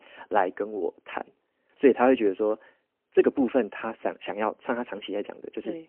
来跟我谈，所以他会觉得说。这个部分，他想想要像他长期在讲的，就是